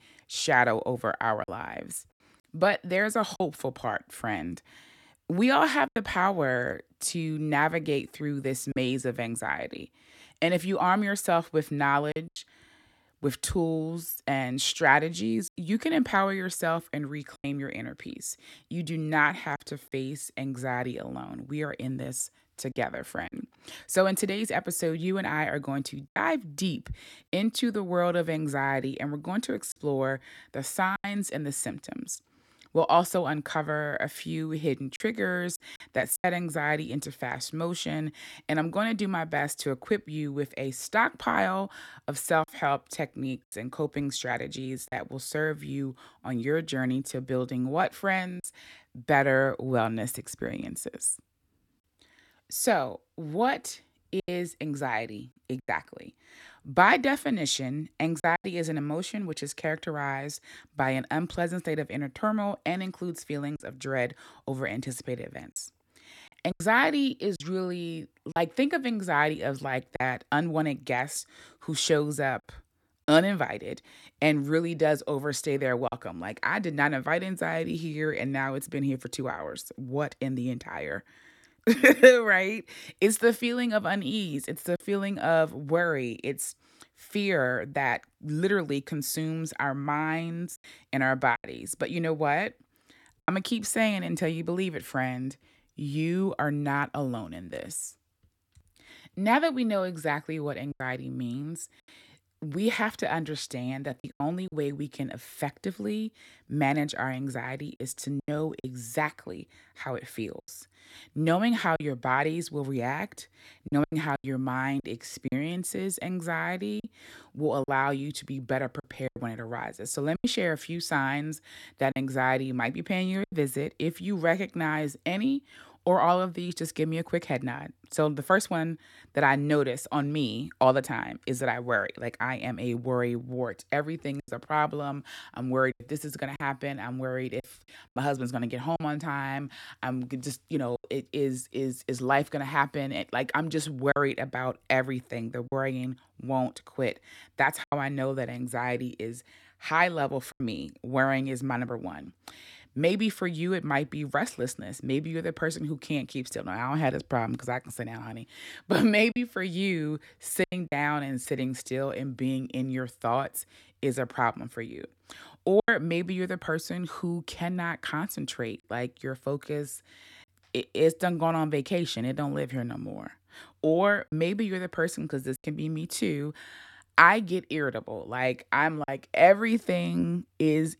shadow over our lives. But there's a hopeful part, friend. We all have the power to navigate through this maze of anxiety. And if you arm yourself with knowledge, with tools and strategies, you can empower yourself and reclaim your inner peace. You do not have to face anxiety alone. We are in this together, friend. So, in today's episode, you and I are going to dive deep into the world of anxiety and we're going to explore the signs and the symptoms. We'll also uncover a few hidden triggers that set anxiety into fast motion. And I'm going to do my best to equip you with a stockpile of self help techniques and coping strategies that will serve you on your journey to building what, friends? Better wellness experiences. So, what is anxiety exactly? by definition anxiety is an emotion which is characterized by an unpleasant state of inner turmoil and includes feelings of dread over anticipated events anxiety is really like think of anxiety as like that unwanted guest who shows up uninvited and really does overstay their welcome like i did not invite anxiety here and now it's been here for two hours what in the entire right? It's the feeling of unease. It's the feeling of worry. It's fear that literally consumes our minds and our bodies. But you know what? I'm going to keep saying until you believe it, friend, you are not alone in this. Now that we know exactly what anxiety means, we have to understand that the only way we can effectively Manage our anxiety is to know exactly how it feels. Knowing how your bodies will react, knowing how your mind experiences anxiety will allow you to be better prepared when it arises. So, let me share a few signs that anxiety might be paying you a visit. If you recognize any, or all of these, just give me a quick head nod. So the first one that I notice on me all the time is that I worry. Like I am a worry wart. Everything is a problem. I'm worried if this is gonna happen. I'm worried if my husband's gonna get home on time. I'm just, you know, it is is is life gonna happen? It, like I'm just worried about everything. The worrying won't quit. That's how I know that anxiety is high level for me. Worrying is my number one. Maybe for you, it might be restlessness. Maybe you're the person who can't keep still. Now, I don't have this problem because I can sit down, honey. But maybe for you, sitting down and sitting still and being in your thoughts is a problem for you. Or maybe you're the person who cannot concentrate, like your focus is done going on vacation, it don't live here no more. Or maybe you're the person, because this can be me too. I get irritable. Like, I'm like, everything is